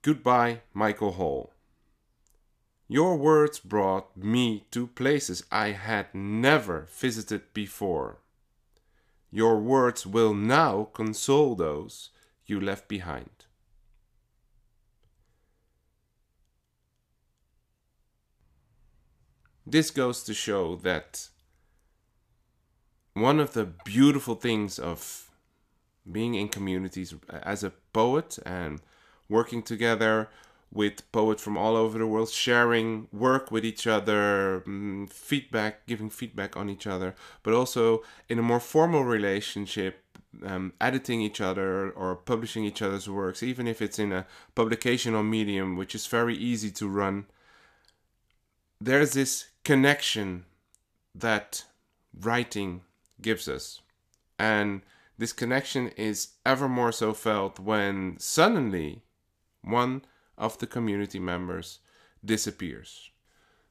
Goodbye, Michael Hall. Your words brought me to places I had never visited before. Your words will now console those you left behind. This goes to show that one of the beautiful things of being in communities as a poet and working together. With poets from all over the world sharing work with each other, feedback, giving feedback on each other, but also in a more formal relationship, um, editing each other or publishing each other's works, even if it's in a publication or medium which is very easy to run. There's this connection that writing gives us, and this connection is ever more so felt when suddenly one of the community members disappears.